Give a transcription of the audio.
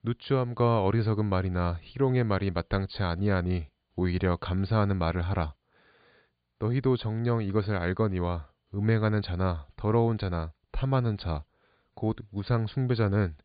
누추함과 어리석은 말이나 희롱의 말이 마땅치 아니하니 오히려 감사하는 말을 하라. 너희도 정녕 이것을 알거니와 음행하는 자나 더러운 자나 탐하는 자곧 우상 숭배자는